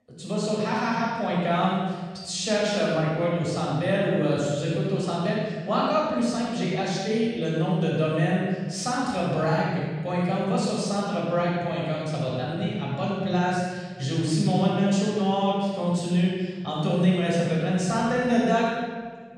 tu vas sur hahaha.com. Si tu cherches Mike Ward au Centre belle ou sous-écoute au Centre Bell, ou encore plus simple, j'ai acheté le nom de domaine centrebrag.com. Va sur centrebrag.com, ça va t'amener à bonne place. J'ai aussi mon one-man show noir qui continue en tournée. Il me reste à peu près une centaine de dates.